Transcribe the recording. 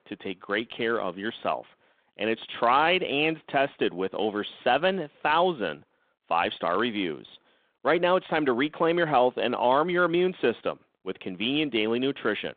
to take great care of yourself. And it's tried and tested with over 7,000 five star reviews. Right now, it's time to reclaim your health and arm your immune system with convenient daily nutrition